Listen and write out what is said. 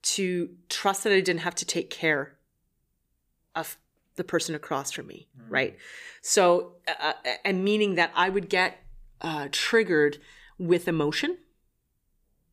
To trust that I didn't have to take care of the person across from me, mm-hmm. right? So, uh, and meaning that I would get uh, triggered with emotion,